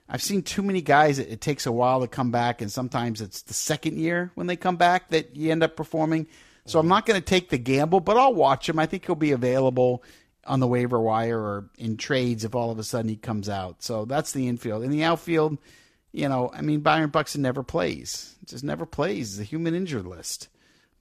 I've seen too many guys. That it takes a while to come back, and sometimes it's the second year when they come back that you end up performing. So mm-hmm. I'm not going to take the gamble, but I'll watch him. I think he'll be available on the waiver wire or in trades if all of a sudden he comes out. So that's the infield. In the outfield, you know, I mean, Byron Buxton never plays. Just never plays. a human injured list